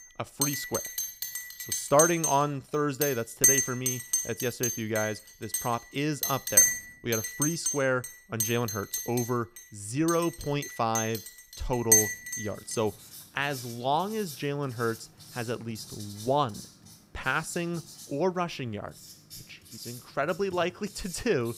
a free square. So, starting on Thursday, that's today for me, that's yesterday for you guys, this prop is up there. We got a free square on Jalen Hurts over 0.5 total yards. So, as long as Jalen Hurts has at least one passing or rushing yard, which he's incredibly likely to do,